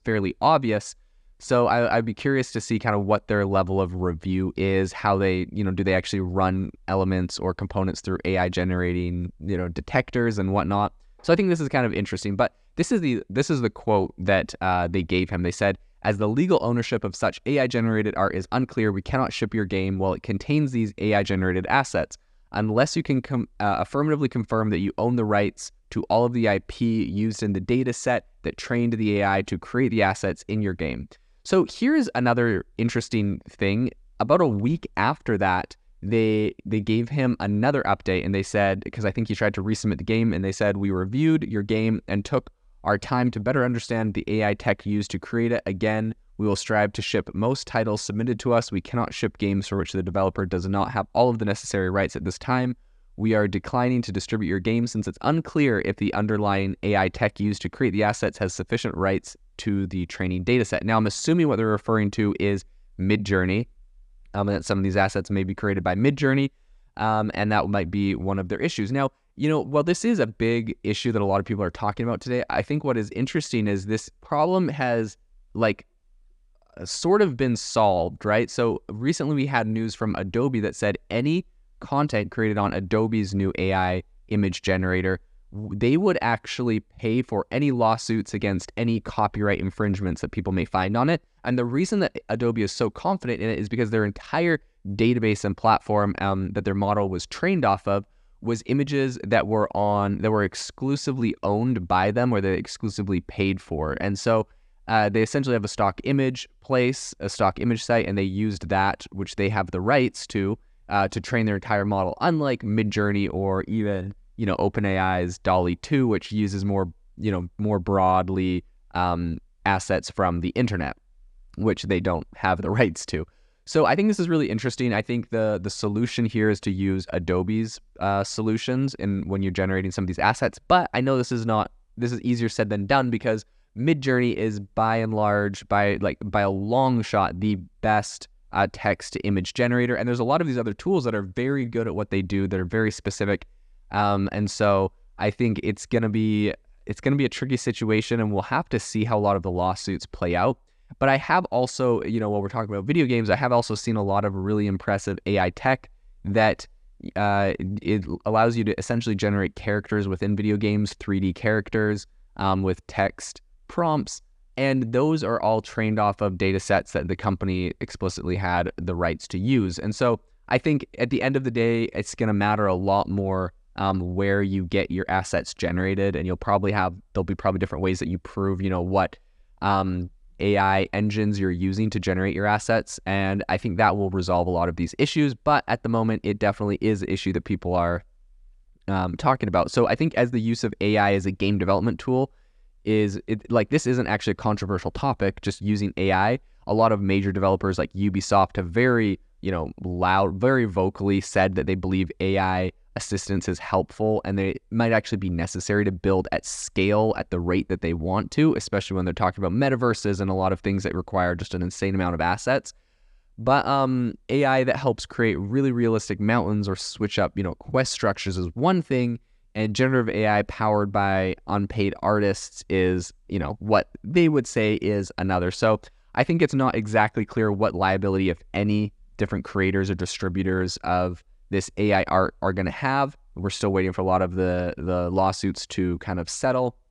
fairly obvious so, I, I'd be curious to see kind of what their level of review is. How they, you know, do they actually run elements or components through AI generating, you know, detectors and whatnot? So, I think this is kind of interesting. But this is the this is the quote that uh, they gave him. They said, as the legal ownership of such AI generated art is unclear, we cannot ship your game while it contains these AI generated assets unless you can com- uh, affirmatively confirm that you own the rights to all of the IP used in the data set that trained the AI to create the assets in your game. So here's another interesting thing. About a week after that, they, they gave him another update and they said, because I think he tried to resubmit the game, and they said, We reviewed your game and took our time to better understand the AI tech used to create it. Again, we will strive to ship most titles submitted to us. We cannot ship games for which the developer does not have all of the necessary rights at this time we are declining to distribute your game since it's unclear if the underlying ai tech used to create the assets has sufficient rights to the training data set now i'm assuming what they're referring to is midjourney um that some of these assets may be created by midjourney journey, um, and that might be one of their issues now you know while this is a big issue that a lot of people are talking about today i think what is interesting is this problem has like sort of been solved right so recently we had news from adobe that said any content created on Adobe's new AI image generator, they would actually pay for any lawsuits against any copyright infringements that people may find on it. And the reason that Adobe is so confident in it is because their entire database and platform um, that their model was trained off of was images that were on that were exclusively owned by them or they exclusively paid for. And so uh, they essentially have a stock image place, a stock image site, and they used that which they have the rights to. Uh, to train their entire model, unlike Midjourney or even you know OpenAI's Dolly two, which uses more you know more broadly um, assets from the internet, which they don't have the rights to. So I think this is really interesting. I think the the solution here is to use Adobe's uh, solutions in when you're generating some of these assets. But I know this is not this is easier said than done because Midjourney is by and large by like by a long shot the best. A uh, text image generator, and there's a lot of these other tools that are very good at what they do, that are very specific. Um, and so, I think it's gonna be it's gonna be a tricky situation, and we'll have to see how a lot of the lawsuits play out. But I have also, you know, while we're talking about video games, I have also seen a lot of really impressive AI tech that uh, it allows you to essentially generate characters within video games, 3D characters um, with text prompts and those are all trained off of data sets that the company explicitly had the rights to use and so i think at the end of the day it's going to matter a lot more um, where you get your assets generated and you'll probably have there'll be probably different ways that you prove you know what um, ai engines you're using to generate your assets and i think that will resolve a lot of these issues but at the moment it definitely is an issue that people are um, talking about so i think as the use of ai as a game development tool is it, like this isn't actually a controversial topic, just using AI. A lot of major developers like Ubisoft have very, you know, loud, very vocally said that they believe AI assistance is helpful and they might actually be necessary to build at scale at the rate that they want to, especially when they're talking about metaverses and a lot of things that require just an insane amount of assets. But um, AI that helps create really realistic mountains or switch up, you know, quest structures is one thing. And generative AI powered by unpaid artists is, you know, what they would say is another. So I think it's not exactly clear what liability, if any, different creators or distributors of this AI art are going to have. We're still waiting for a lot of the the lawsuits to kind of settle.